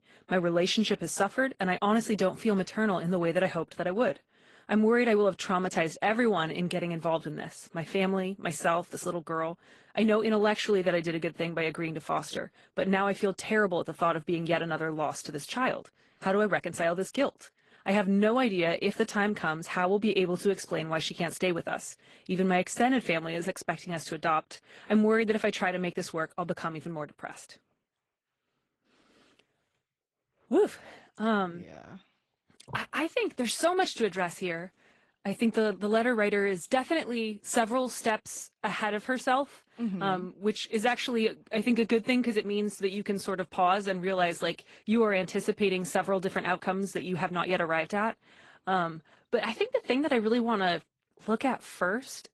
My relationship has suffered and I honestly don't feel maternal in the way that I hoped that I would. I'm worried I will have traumatized everyone in getting involved in this. My family, myself, this little girl. I know intellectually that I did a good thing by agreeing to foster, but now I feel terrible at the thought of being yet another loss to this child. How do I reconcile this guilt? i have no idea if the time comes how we'll be able to explain why she can't stay with us even my extended family is expecting us to adopt i'm worried that if i try to make this work i'll become even more depressed woof um yeah i, I think there's so much to address here I think the the letter writer is definitely several steps ahead of herself, mm-hmm. um, which is actually I think a good thing because it means that you can sort of pause and realize like you are anticipating several different outcomes that you have not yet arrived at. Um, but I think the thing that I really want to look at first